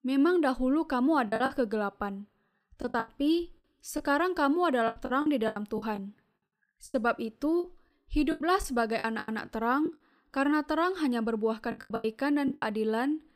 Memang dahulu kamu adalah kegelapan, tetapi sekarang kamu adalah terang di dalam Tuhan. Sebab itu, Hiduplah sebagai anak-anak terang, karena terang hanya berbuahkan kebaikan dan keadilan,